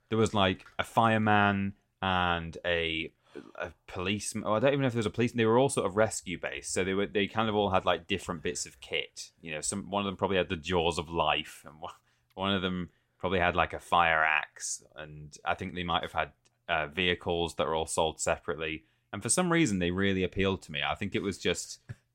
there was like a fireman and a a police oh, I don't even know if there was a policeman they were all sort of rescue based so they were they kind of all had like different bits of kit you know some one of them probably had the jaws of life and one of them probably had like a fire axe and i think they might have had uh, vehicles that were all sold separately and for some reason they really appealed to me i think it was just